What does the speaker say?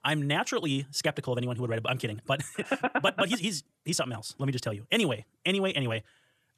I'm naturally skeptical of anyone who would write a book. Bu- I'm kidding, but, but, but he's he's he's something else. Let me just tell you. Anyway, anyway, anyway,